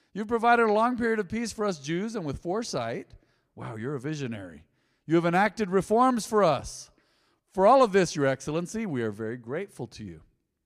You've provided a long period of peace for us Jews and with foresight. Wow, you're a visionary. You have enacted reforms for us. For all of this, Your Excellency, we are very grateful to you.